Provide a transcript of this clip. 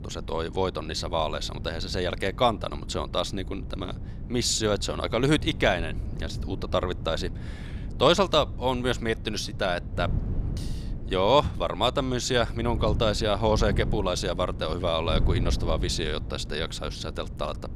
se toi voiton niissä vaaleissa, mutta eihän se sen jälkeen kantanut, mutta se on taas niin kuin tämä missio, että se on aika lyhyt ikäinen ja sitten uutta tarvittaisi. Toisaalta on myös miettinyt sitä, että joo, varmaan tämmöisiä minun kaltaisia HC-kepulaisia varten on hyvä olla joku innostava visio, jotta sitten jaksaa jos että